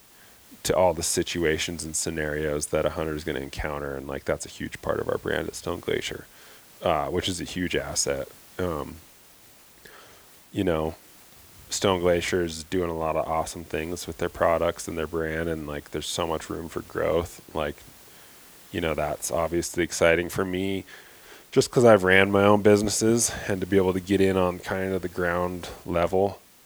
to all the situations and scenarios that a hunter is going to encounter. And like, that's a huge part of our brand at Stone Glacier, uh, which is a huge asset, um, you know stone glaciers doing a lot of awesome things with their products and their brand and like there's so much room for growth like you know that's obviously exciting for me just because i've ran my own businesses and to be able to get in on kind of the ground level